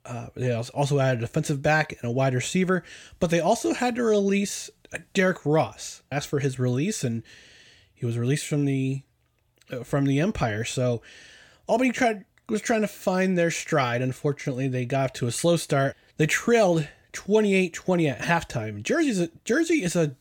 uh, they also added a defensive back and a wide receiver. But they also had to release Derek Ross. Asked for his release, and he was released from the uh, from the Empire. So Albany tried was trying to find their stride. Unfortunately, they got to a slow start. They trailed 28-20 at halftime. Jersey is Jersey is a